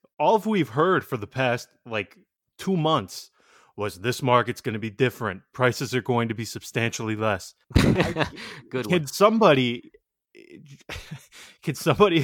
all of we've heard for the past like two months was this market's going to be different. Prices are going to be substantially less. I, Good can one. somebody? Can somebody